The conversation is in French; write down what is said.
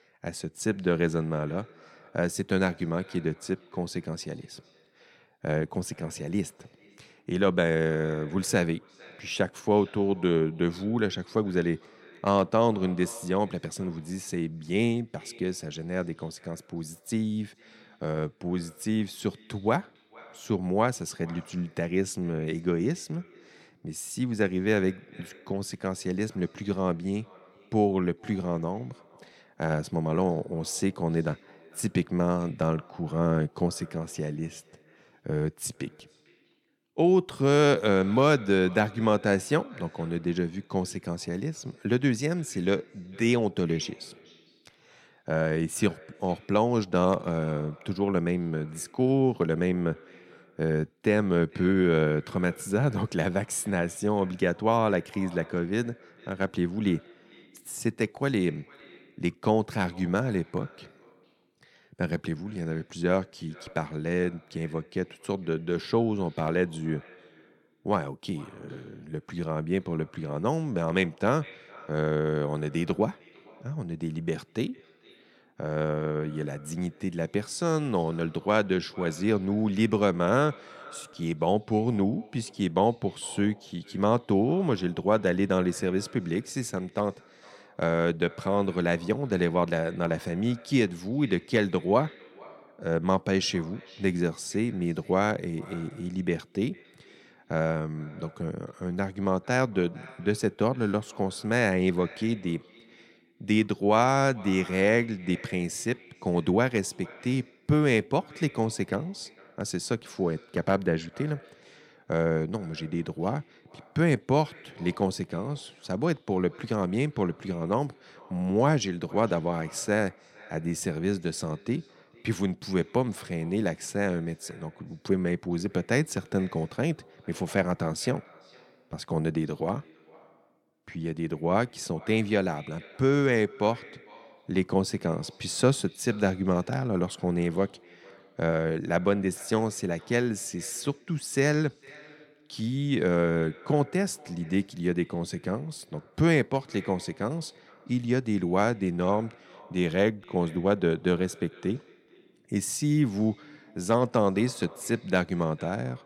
à ce type de raisonnement là euh, c'est un argument qui est de type conséquentialisme. Euh, conséquentialiste. Et là, ben, euh, vous le savez. Puis chaque fois autour de, de vous, là, chaque fois que vous allez entendre une décision, puis la personne vous dit c'est bien parce que ça génère des conséquences positives, euh, positives sur toi, sur moi, ce serait de l'utilitarisme, euh, égoïsme. Mais si vous arrivez avec du conséquentialisme, le plus grand bien pour le plus grand nombre, à ce moment-là, on, on sait qu'on est dans. Typiquement dans le courant conséquentialiste euh, typique. Autre euh, mode d'argumentation, donc on a déjà vu conséquentialisme. Le deuxième, c'est le déontologisme. Euh, ici, on replonge dans euh, toujours le même discours, le même euh, thème un peu euh, traumatisant, donc la vaccination obligatoire, la crise de la COVID. Hein, rappelez-vous, les, c'était quoi les, les contre-arguments à l'époque? Rappelez-vous, il y en avait plusieurs qui, qui parlaient, qui invoquaient toutes sortes de, de choses. On parlait du... Ouais, ok, euh, le plus grand bien pour le plus grand nombre, mais en même temps, euh, on a des droits, hein, on a des libertés, euh, il y a la dignité de la personne, on a le droit de choisir, nous, librement, ce qui est bon pour nous, puis ce qui est bon pour ceux qui, qui m'entourent. Moi, j'ai le droit d'aller dans les services publics, si ça me tente. Euh, de prendre l'avion, d'aller voir de la, dans la famille, qui êtes-vous et de quel droit euh, m'empêchez-vous d'exercer mes droits et, et, et libertés. Euh, donc un, un argumentaire de, de cet ordre, lorsqu'on se met à invoquer des, des droits, des règles, des principes qu'on doit respecter, peu importe les conséquences, hein, c'est ça qu'il faut être capable d'ajouter. Là. Euh, non, moi j'ai des droits. Puis peu importe les conséquences, ça va être pour le plus grand bien, pour le plus grand nombre. Moi j'ai le droit d'avoir accès à des services de santé, puis vous ne pouvez pas me freiner l'accès à un médecin. Donc vous pouvez m'imposer peut-être certaines contraintes, mais il faut faire attention, parce qu'on a des droits, puis il y a des droits qui sont inviolables, hein? peu importe les conséquences. Puis ça, ce type d'argumentaire, là, lorsqu'on invoque euh, la bonne décision, c'est laquelle? C'est surtout celle. Qui euh, conteste l'idée qu'il y a des conséquences. Donc, peu importe les conséquences, il y a des lois, des normes, des règles qu'on se doit de, de respecter. Et si vous entendez ce type d'argumentaire,